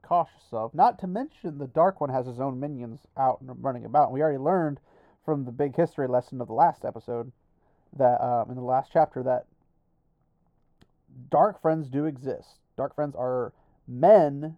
cautious of, not to mention the Dark One has his own minions out and running about. And we already learned from the big history lesson of the last episode that um, in the last chapter that Dark friends do exist. Dark friends are men